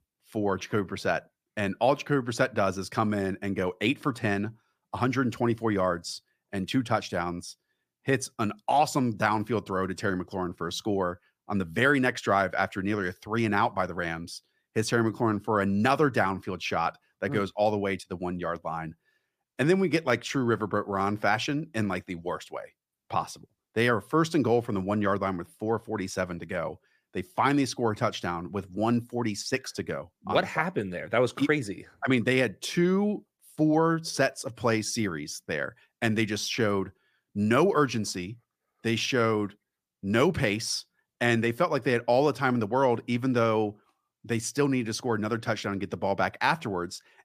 for Jacoby Brissett. And all Jacoby Brissett does is come in and go eight for 10, 124 yards and two touchdowns. Hits an awesome downfield throw to Terry McLaurin for a score on the very next drive after a nearly a three and out by the Rams. Hits Terry McLaurin for another downfield shot that goes right. all the way to the one yard line. And then we get like true Riverboat Ron fashion in like the worst way. Possible. They are first and goal from the one yard line with 447 to go. They finally score a touchdown with 146 to go. Um, what happened there? That was crazy. I mean, they had two, four sets of play series there and they just showed no urgency. They showed no pace and they felt like they had all the time in the world, even though they still needed to score another touchdown and get the ball back afterwards.